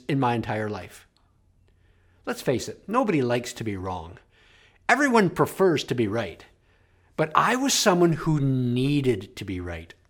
in my entire life. Let's face it, nobody likes to be wrong. Everyone prefers to be right. But I was someone who needed to be right